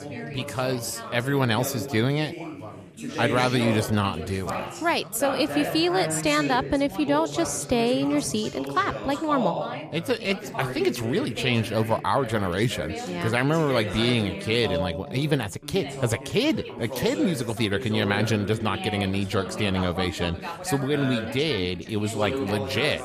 because everyone else is doing it, I'd rather you just not do it. Right. So if you feel it, stand up. And if you don't, just stay in your seat and clap like normal. It's a, it's I think it's really changed over our generation because yeah. I remember like being a kid and like even as a kid as a kid a kid musical theater can you imagine just not getting a knee jerk standing ovation so when we did it was like legit